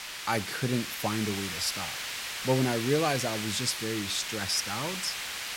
I couldn't find a way to stop. But when I realized I was just very stressed out.